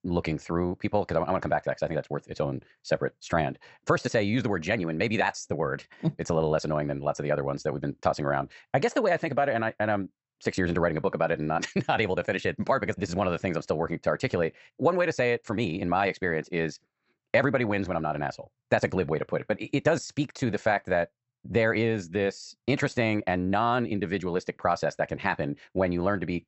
looking through people because I want, I want to come back to that because I think that's worth its own separate strand. First, to say you use the word genuine, maybe that's the word. it's a little less annoying than lots of the other ones that we've been tossing around. I guess the way I think about it, and i and um. Six years into writing a book about it and not, not able to finish it, in part because this is one of the things I'm still working to articulate. One way to say it for me, in my experience, is everybody wins when I'm not an asshole. That's a glib way to put it, but it, it does speak to the fact that there is this interesting and non individualistic process that can happen when you learn to be